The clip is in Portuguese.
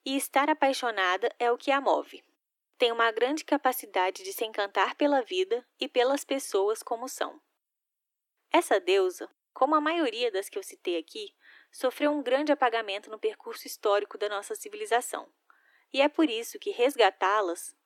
e estar apaixonada é o que a move. Tem uma grande capacidade de se encantar pela vida e pelas pessoas como são. Essa deusa, como a maioria das que eu citei aqui, sofreu um grande apagamento no percurso histórico da nossa civilização. E é por isso que resgatá-las